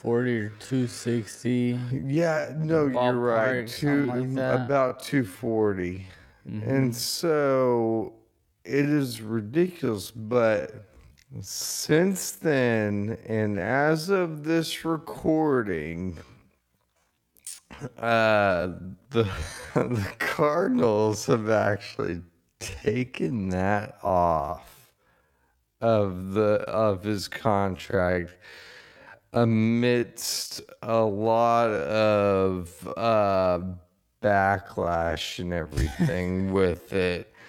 or two sixty. Yeah, no, you're right. Two, like about two forty, mm-hmm. and so it is ridiculous. But since then, and as of this recording. Uh, the the Cardinals have actually taken that off of the of his contract amidst a lot of uh, backlash and everything with it.